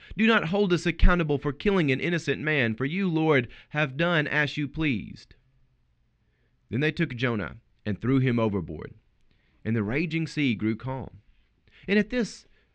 Do not hold us accountable for killing an innocent man, for you, Lord, have done as you pleased. Then they took Jonah and threw him overboard, and the raging sea grew calm. And at this,